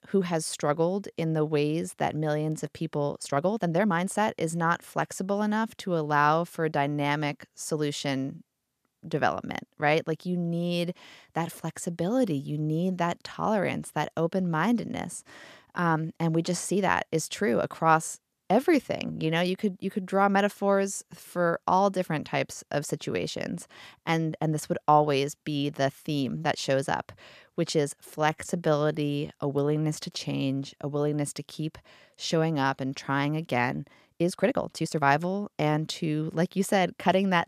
who has struggled in the ways that millions of people struggle, then their mindset is not flexible enough to allow for dynamic solution development, right? Like you need that flexibility, you need that tolerance, that open mindedness. Um, and we just see that is true across everything you know you could you could draw metaphors for all different types of situations and and this would always be the theme that shows up which is flexibility a willingness to change a willingness to keep showing up and trying again is critical to survival and to like you said cutting that